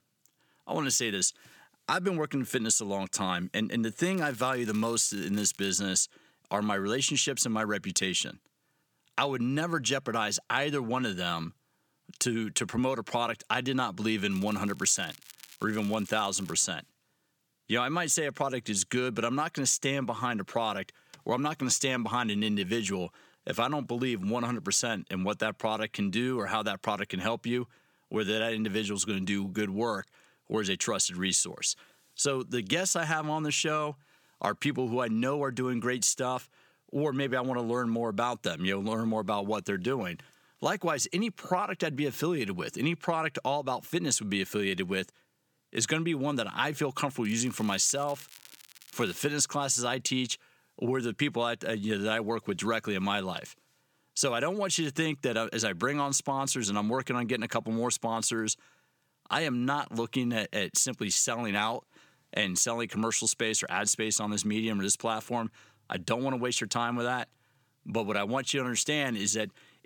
I want to say this I've been working in fitness a long time. And, and the thing I value the most in this business are my relationships and my reputation. I would never jeopardize either one of them to, to promote a product I did not believe in 100 percent, or even 1,000 percent. You know, I might say a product is good, but I'm not going to stand behind a product, or I'm not going to stand behind an individual if I don't believe 100 percent in what that product can do or how that product can help you, whether that, that individual is going to do good work or is a trusted resource. So the guests I have on the show are people who I know are doing great stuff or maybe i want to learn more about them you know learn more about what they're doing likewise any product i'd be affiliated with any product all about fitness would be affiliated with is going to be one that i feel comfortable using for myself for the fitness classes i teach or the people that, you know, that i work with directly in my life so i don't want you to think that as i bring on sponsors and i'm working on getting a couple more sponsors i am not looking at, at simply selling out and selling commercial space or ad space on this medium or this platform I don't want to waste your time with that, but what I want you to understand is that